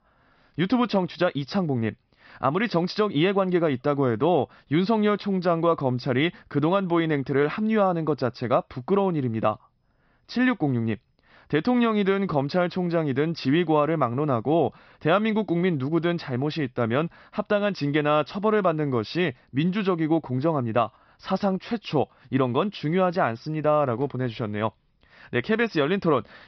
유튜브 청취자 이창복님 아무리 정치적 이해관계가 있다고 해도 윤석열 총장과 검찰이 그동안 보인 행태를 합류화하는것 자체가 부끄러운 일입니다. 7606님, 대통령이든 검찰 총장이든 지위 고하를 막론하고 대한민국 국민 누구든 잘못이 있다면 합당한 징계나 처벌을 받는 것이 민주적이고 공정합니다. 사상 최초 이런 건 중요하지 않습니다라고 보내 주셨네요. 네, KBS 열린 토론.